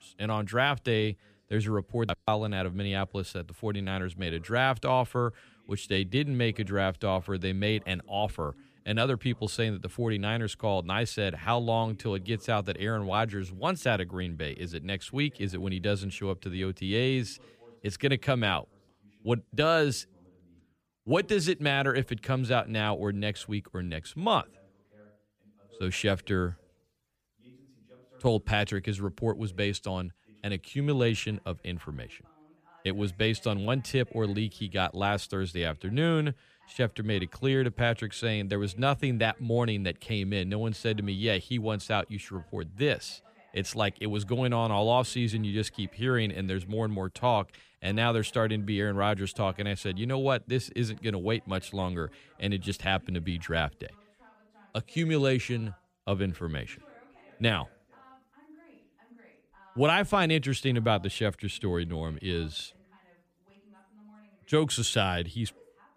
And on draft day, there's a report that Colin out of Minneapolis that the 49ers made a draft offer, which they didn't make a draft offer. They made an offer. And other people saying that the 49ers called. And I said, how long till it gets out that Aaron Rodgers once out of Green Bay? Is it next week? Is it when he doesn't show up to the OTAs? It's going to come out. What does what does it matter if it comes out now or next week or next month? So Schefter told Patrick his report was based on an accumulation of information. It was based on one tip or leak he got last Thursday afternoon. Schefter made it clear to Patrick, saying there was nothing that morning that came in. No one said to me, "Yeah, he wants out. You should report this." It's like it was going on all off season. You just keep hearing, and there's more and more talk, and now there's starting to be Aaron Rodgers talk. And I said, "You know what? This isn't going to wait much longer, and it just happened to be draft day." Accumulation of information. Now, what I find interesting about the Schefter story, Norm, is jokes aside, he's